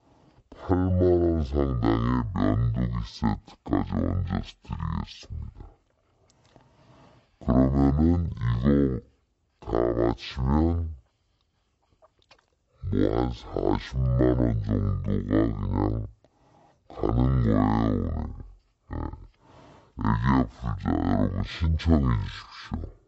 8만 원 상당의 면도기 세트까지 얹어서 드리겠습니다. 그러면은 이거 다 마치면 뭐한 40만 원 정도가 그냥 가는 거예요 오늘. 네. 애기야 풀자 여러분 신청해 주십시오